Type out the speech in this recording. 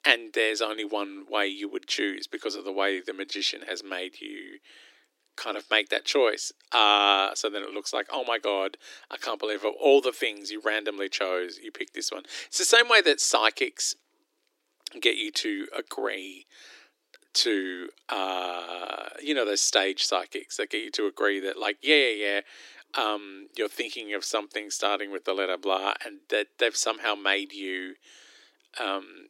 And there's only one way you would choose because of the way the magician has made you kind of make that choice. Uh, so then it looks like, oh my god, I can't believe it. all the things you randomly chose. You picked this one. It's the same way that psychics get you to agree to, uh, you know, those stage psychics that get you to agree that, like, yeah, yeah, yeah, um, you're thinking of something starting with the letter blah, and that they've somehow made you. Um